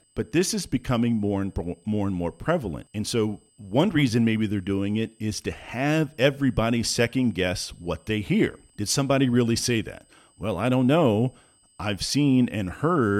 but this is becoming more and pro- more and more prevalent. And so, one reason maybe they're doing it is to have everybody second guess what they hear. Did somebody really say that? Well, I don't know. I've seen and